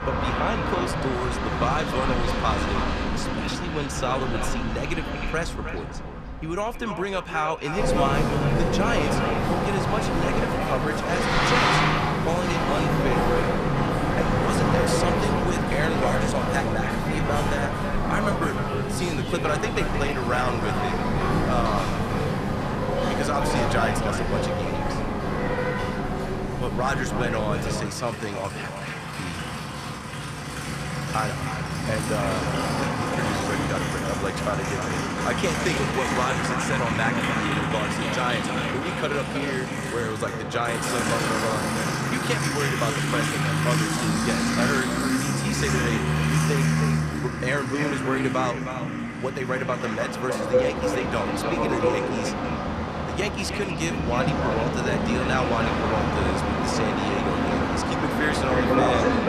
but behind closed doors the vibes weren't always positive especially when salah would see negative press reports he would often bring up how in his mind the giants don't get as much negative coverage as the jets calling it unfair and wasn't there something with aaron rodgers on pat mcafee about that i remember seeing the clip and i think they played around with it um, because obviously the giants lost a bunch of games but Rogers went on to say something on Pat McAfee. I know. And, uh, and the producer's like, we got to break. I'm like, try to get there. I can't think of what Rodgers had said on McAfee in regards to the Giants. But we cut it up here where it was like the Giants suck, blah, blah, blah, blah. You can't be worried about the press that the other team gets. I heard BT say today, you think Aaron Boone is worried about what they write about the Mets versus the Yankees? They don't. Speaking of the Yankees... The Yankees couldn't give Wandy Peralta that deal. Now Wandy Peralta is with the San Diego Yankees. Keith McPherson on the fan.